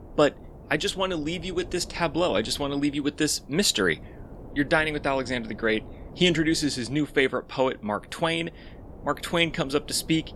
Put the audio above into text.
but i just want to leave you with this tableau i just want to leave you with this mystery you're dining with alexander the great he introduces his new favorite poet mark twain mark twain comes up to speak